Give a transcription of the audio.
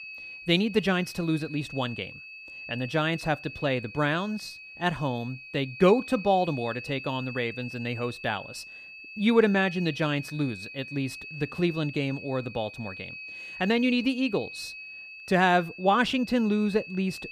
they need the Giants to lose at least one game, and the Giants have to play the Browns at home. They go to Baltimore to take on the Ravens and they host Dallas. You would imagine the Giants lose at least the Cleveland game or the Baltimore game. And then you need the Eagles to have Washington lose at least